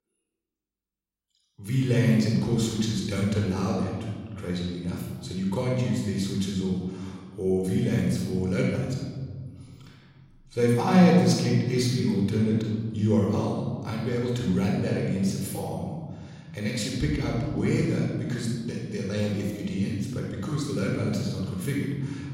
vlans and core switches don't allow that crazily enough so you can't use their switches or, or vlans for load balancing so if i had this get sp alternate url i'd be able to run that against a farm and actually pick up where the, because they have FQDNs, but because the load balance is not configured,